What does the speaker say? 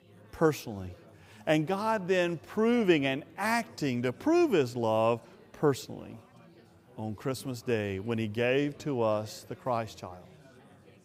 personally, and God then proving and acting to prove His love personally on Christmas Day when He gave to us the Christ child.